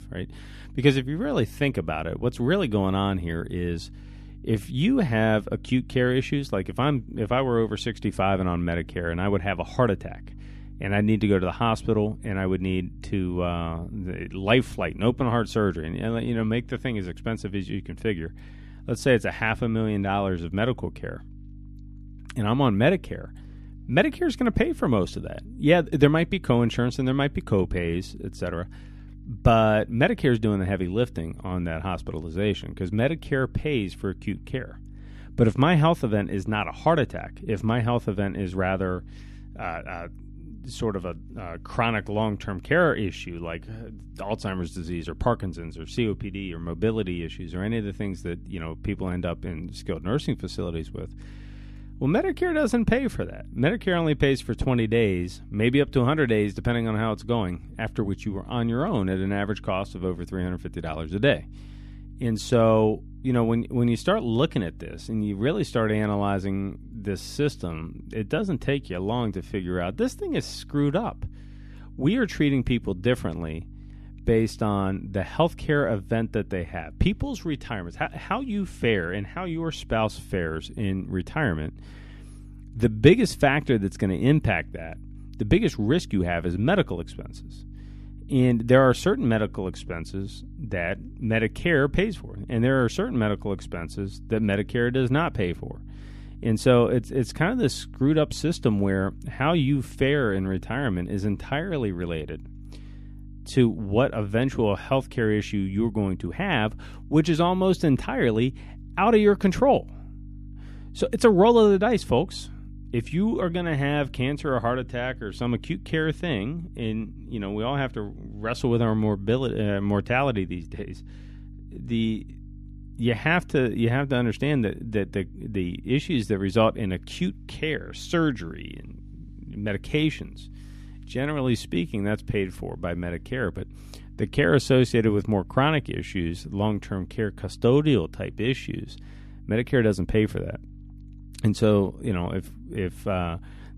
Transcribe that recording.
right because if you really think about it what's really going on here is if you have acute care issues like if i'm if i were over 65 and on medicare and i would have a heart attack and i would need to go to the hospital and i would need to uh the life flight and open heart surgery and you know make the thing as expensive as you can figure Let's say it's a half a million dollars of medical care, and I'm on Medicare. Medicare is going to pay for most of that. Yeah, there might be coinsurance and there might be co pays, et cetera, but Medicare is doing the heavy lifting on that hospitalization because Medicare pays for acute care. But if my health event is not a heart attack, if my health event is rather, uh, uh Sort of a uh, chronic, long-term care issue like Alzheimer's disease or Parkinson's or COPD or mobility issues or any of the things that you know people end up in skilled nursing facilities with. Well, Medicare doesn't pay for that. Medicare only pays for 20 days, maybe up to 100 days, depending on how it's going. After which you are on your own at an average cost of over 350 dollars a day, and so you know when, when you start looking at this and you really start analyzing this system it doesn't take you long to figure out this thing is screwed up we are treating people differently based on the health care event that they have people's retirements how, how you fare and how your spouse fares in retirement the biggest factor that's going to impact that the biggest risk you have is medical expenses and there are certain medical expenses that Medicare pays for, and there are certain medical expenses that Medicare does not pay for. And so it's, it's kind of this screwed up system where how you fare in retirement is entirely related to what eventual health care issue you're going to have, which is almost entirely out of your control. So it's a roll of the dice, folks. If you are going to have cancer or heart attack or some acute care thing, and you know we all have to wrestle with our morbidity, uh, mortality these days, the you have to you have to understand that that the the issues that result in acute care, surgery, and medications, generally speaking, that's paid for by Medicare. But the care associated with more chronic issues, long term care, custodial type issues, Medicare doesn't pay for that. And so, you know, if if uh,